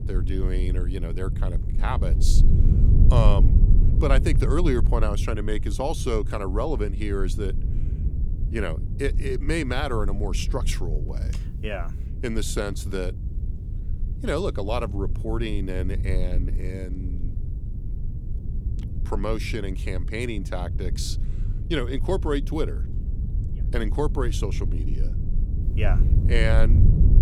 they're doing or, you know, their kind of habits. Um but I think the earlier point I was trying to make is also kind of relevant here is that, you know, it it may matter in a more structural way. Yeah. In the sense that you know, look, a lot of reporting and and and Promotion and campaigning tactics, you know, incorporate Twitter yeah. and incorporate social media. Yeah. And,